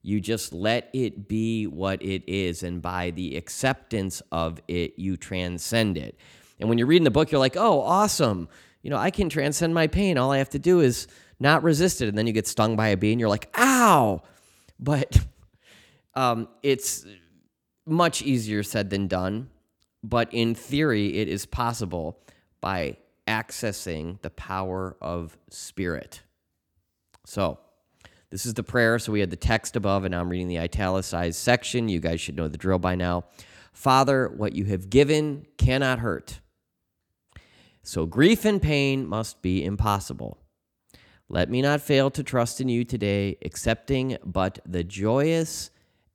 You just let it be what it is. And by the acceptance of it, you transcend it. And when you're reading the book, you're like, oh, awesome. You know, I can transcend my pain. All I have to do is not resist it. And then you get stung by a bee and you're like, ow. But um, it's much easier said than done but in theory it is possible by accessing the power of spirit so this is the prayer so we had the text above and now i'm reading the italicized section you guys should know the drill by now father what you have given cannot hurt so grief and pain must be impossible let me not fail to trust in you today accepting but the joyous